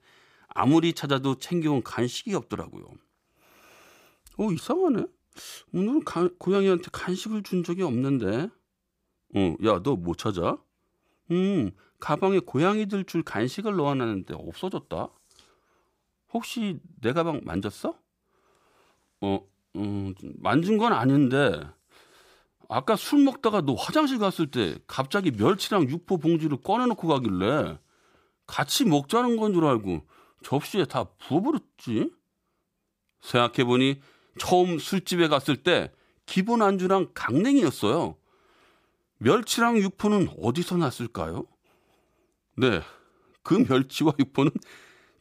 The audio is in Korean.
아무리 찾아도 챙겨온 간식이 없더라고요.오 이상하네.오늘은 고양이한테 간식을 준 적이 없는데?어 야너뭐 찾아?음 가방에 고양이들 줄 간식을 넣어놨는데 없어졌다?혹시 내가방 만졌어? 어, 어, 만진 건 아닌데 아까 술 먹다가 너 화장실 갔을 때 갑자기 멸치랑 육포 봉지를 꺼내놓고 가길래 같이 먹자는 건줄 알고 접시에 다 부어버렸지. 생각해 보니 처음 술집에 갔을 때 기본 안주랑 강냉이였어요. 멸치랑 육포는 어디서 났을까요? 네, 그 멸치와 육포는